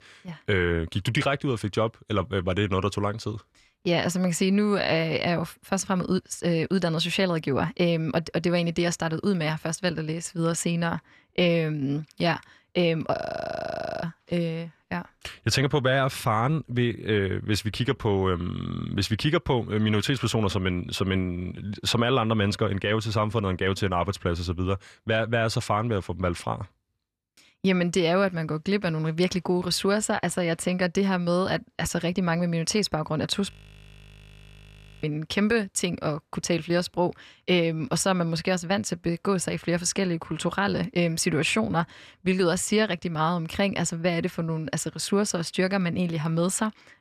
Øh, gik du direkte ud og fik job, eller var det noget, der tog lang tid? Ja, yeah, altså man kan sige nu er jeg jo først og fremmest uddannet socialrådgiver, øh, og det var egentlig det, jeg startede ud med, jeg har først valgte at læse videre senere. Ja. Øh, yeah. Øhm, og, jeg. Øh, ja. Jeg tænker på, hvad er faren, ved, øh, hvis, vi kigger på, øh, hvis vi kigger på minoritetspersoner som, en, som, en, som, alle andre mennesker, en gave til samfundet, en gave til en arbejdsplads osv. Hvad, hvad er så faren ved at få dem valgt fra? Jamen, det er jo, at man går glip af nogle virkelig gode ressourcer. Altså, jeg tænker, det her med, at, at, at, at rigtig mange med minoritetsbaggrund er tosproget. en kæmpe ting at kunne tale flere sprog. Æm, og så er man måske også vant til at begå sig i flere forskellige kulturelle æm, situationer, hvilket også siger rigtig meget omkring, altså, hvad er det for nogle altså, ressourcer og styrker, man egentlig har med sig,